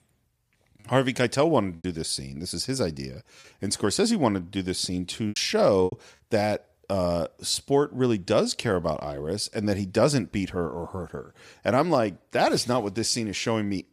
Harvey Keitel wanted to do this scene. This is his idea. And Scorsese wanted to do this scene to show that uh, Sport really does care about Iris and that he doesn't beat her or hurt her. And I'm like, that is not what this scene is showing me